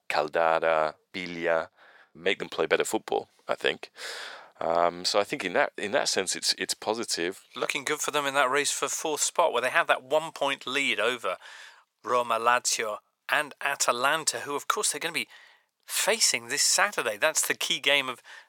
Caldara, Bilia, make them play better football, I think. Um, so I think in that in that sense, it's it's positive. Looking good for them in that race for fourth spot, where they have that one point lead over Roma, Lazio, and Atalanta. Who, of course, they're going to be facing this Saturday. That's the key game of